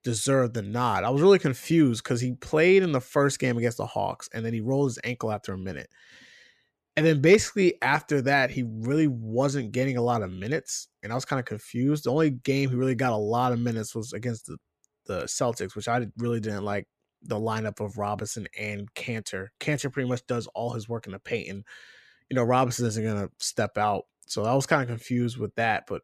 deserve the nod. I was really confused because he played in the first game against the Hawks, and then he rolled his ankle after a minute. And then basically after that, he really wasn't getting a lot of minutes. And I was kind of confused. The only game he really got a lot of minutes was against the, the Celtics, which I really didn't like the lineup of Robinson and Cantor. Cantor pretty much does all his work in the paint. And, you know, Robinson isn't going to step out. So I was kind of confused with that. But